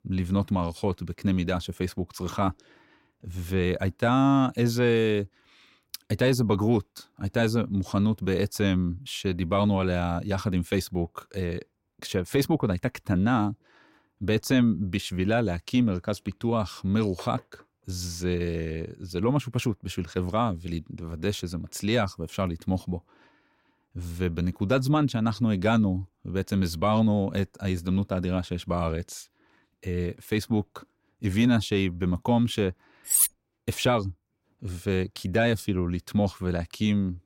לבנות מערכות בקנה מידה שפייסבוק צריכה. והייתה איזה הייתה איזה בגרות הייתה איזה מוכנות בעצם שדיברנו עליה יחד עם פייסבוק כשפייסבוק עוד הייתה קטנה בעצם בשבילה להקים מרכז פיתוח מרוחק זה זה לא משהו פשוט בשביל חברה ולוודא שזה מצליח ואפשר לתמוך בו. ובנקודת זמן שאנחנו הגענו בעצם הסברנו את ההזדמנות האדירה שיש בארץ פייסבוק הבינה שהיא במקום ש... אפשר וכדאי אפילו לתמוך ולהקים